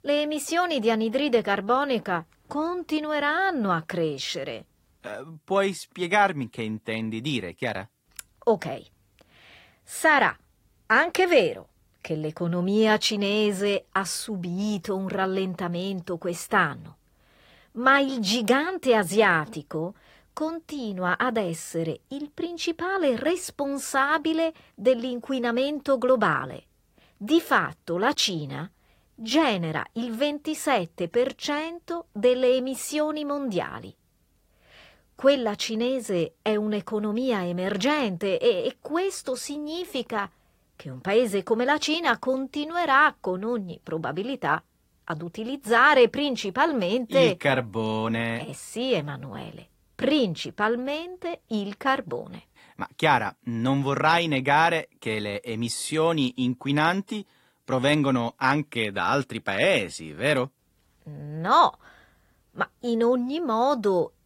le emissioni di anidride carbonica continueranno a crescere. Puoi spiegarmi che intendi dire, Chiara? Ok. Sarà anche vero che l'economia cinese ha subito un rallentamento quest'anno, ma il gigante asiatico continua ad essere il principale responsabile dell'inquinamento globale. Di fatto la Cina genera il 27% delle emissioni mondiali. Quella cinese è un'economia emergente e questo significa che un paese come la Cina continuerà con ogni probabilità ad utilizzare principalmente il carbone. Eh sì, Emanuele, principalmente il carbone. Ma Chiara, non vorrai negare che le emissioni inquinanti provengono anche da altri paesi, vero? No, ma in ogni modo...